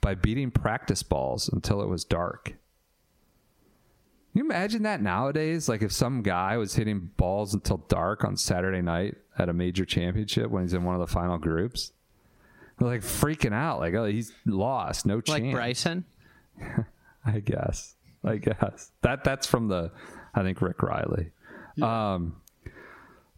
By beating practice balls until it was dark, Can you imagine that nowadays, like if some guy was hitting balls until dark on Saturday night at a major championship when he's in one of the final groups, they're like freaking out, like oh, he's lost, no like chance. Like Bryson, I guess, I guess that that's from the, I think Rick Riley. Yeah. Um,